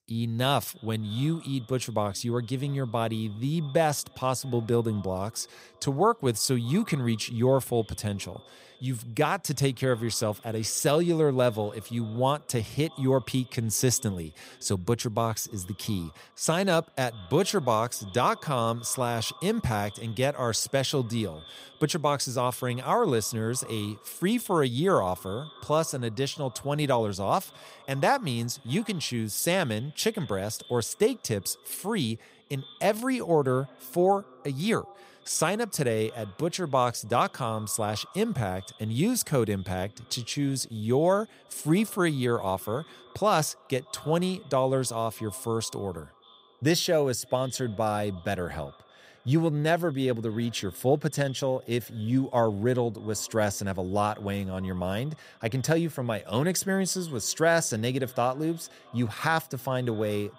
enough. When you eat ButcherBox, you are giving your body the best possible building blocks to work with, so you can reach your full potential. You've got to take care of yourself at a cellular level if you want to hit your peak consistently. So ButcherBox is the key. Sign up at butcherbox.com/impact and get our special deal. ButcherBox is offering our listeners a free for a year offer plus an additional $20 off and that means you can choose salmon, chicken breast or steak tips free in every order for a year. Sign up today at butcherbox.com/impact and use code IMPACT to choose your free for a year offer plus get $20 off your first order. This show is sponsored by BetterHelp. You will never be able to reach your full potential if you are riddled with stress and have a lot weighing on your mind. I can tell you from my own experiences with stress and negative thought loops, you have to find a way